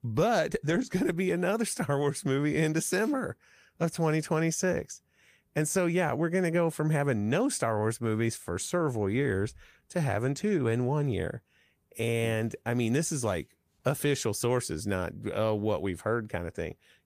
But there's going to be another Star Wars movie in December of 2026. And so, yeah, we're going to go from having no Star Wars movies for several years to having two in one year. And I mean, this is like, Official sources, not uh, what we've heard kind of thing.